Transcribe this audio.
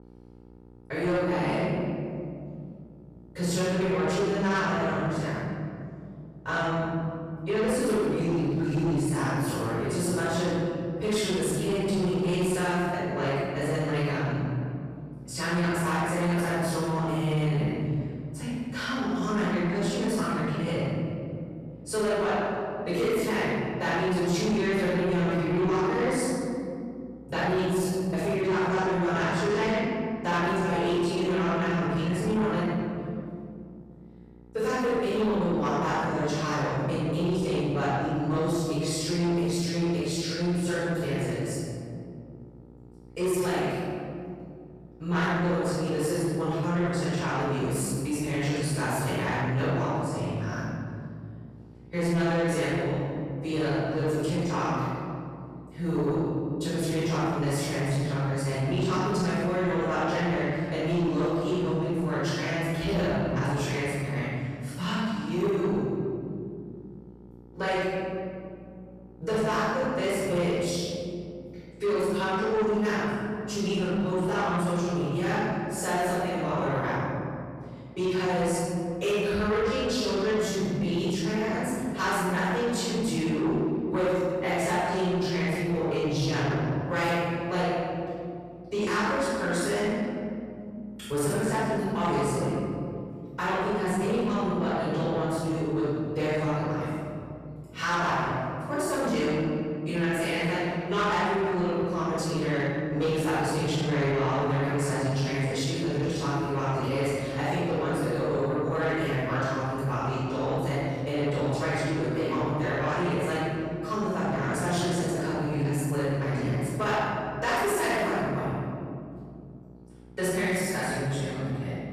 are you okay? Cause shouldn't there be more to you than that? Like, I don't understand. Um, you know, this is a really, really sad story. It's just a bunch of pictures of this kid doing gay stuff. Like as in like, um, Standing outside standing outside the Stonewall Inn and it's like, come on, you're pushing this on your kid. So like what? The kid's 10. That means in two years they're gonna be on puberty blockers. That means a few years after that, they're gonna be on estrogen. That means by 18, they're not gonna have a penis anymore. Like the fact that anyone would want that for their child in anything but the most extreme, extreme, extreme circumstances is like. Mind-blowing to me. This is 100% child abuse. These parents are disgusting. I have no problem saying that. Here's another example via Libs of TikTok who took a screenshot from this trans TikToker saying me talking to my 4-year-old about gender and me low-key hoping for a trans kiddo as a transparent. Fuck you. Like the fact that this bitch feels comfortable enough to even post that on social media says something about where we're at. Because encouraging children to be trans has nothing to do with accepting trans people in general, right? Like the average person, with some exceptions, obviously, I don't think has any problem with what an adult wants to do with their fucking life. Have at it. Of course, some do. You know what I'm saying? It's like not every political commentator makes that distinction very well when they're criticizing trans issues that they're just talking about the kids. I think the ones that go overboard and are talking about the adults and an adult's right to do what they want with their body, it's like, calm the fuck down. Especially since a couple of you has slid in my DMs, but that's beside the fucking point. This parent's disgusting pushing on their kid,